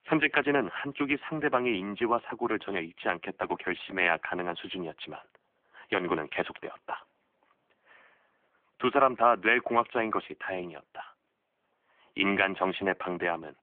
현재까지는 한쪽이 상대방의 인지와 사고를 전혀 잊지 않겠다고 결심해야 가능한 수준이었지만 연구는 계속되었다. 두 사람 다 뇌공학자인 것이 다행이었다. 인간 정신의 방대함은